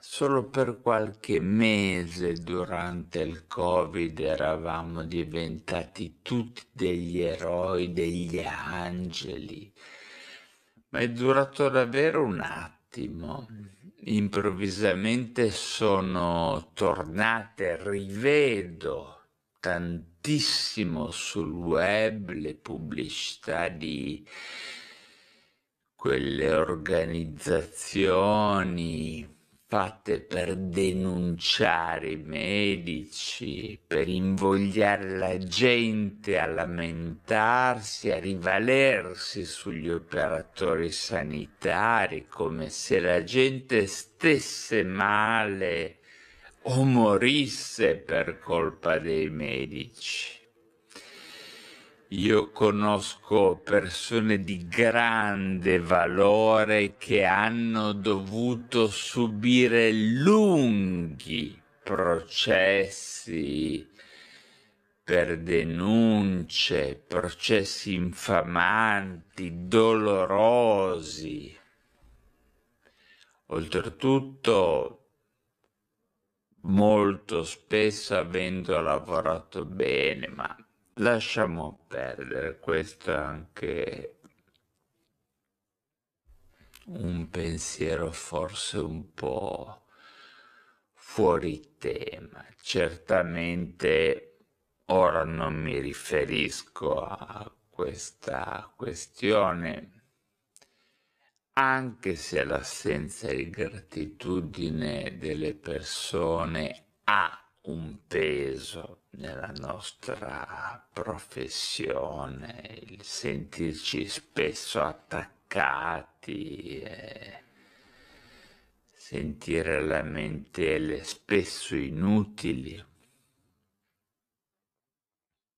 solo per qualche mese durante il Covid eravamo diventati tutti degli eroi, degli angeli. Ma è durato davvero un attimo. Improvvisamente sono tornate, rivedo tantissimo sul web, le pubblicità di quelle organizzazioni fatte per denunciare i medici, per invogliare la gente a lamentarsi, a rivalersi sugli operatori sanitari, come se la gente stesse male o morisse per colpa dei medici. Io conosco persone di grande valore che hanno dovuto subire lunghi processi, per denunce, processi infamanti, dolorosi, oltretutto molto spesso avendo lavorato bene, ma lasciamo perdere, questo è anche un pensiero forse un po' fuori tema, certamente ora non mi riferisco a questa questione, anche se l'assenza di gratitudine delle persone ha un peso nella nostra professione, il sentirci spesso attaccati, e sentire la mentele spesso inutili.